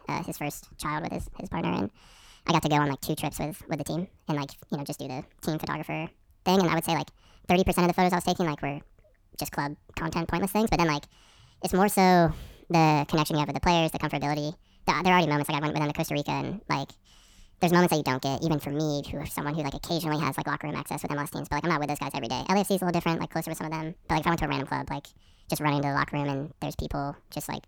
uh, his first child with his his partner, and I got to go on like two trips with with the team and like you know just do the team photographer thing and i would say like 30% of the photos i was taking like were just club content pointless things but then like it's more so the connection you have with the players the comfortability there are already moments like i went with them to costa rica and like there's moments that you don't get even for me who someone who like occasionally has like locker room access with mls teams but like i'm not with those guys every day LAFC is a little different like closer with some of them but like if i went to a random club like just running into the locker room and there's people just like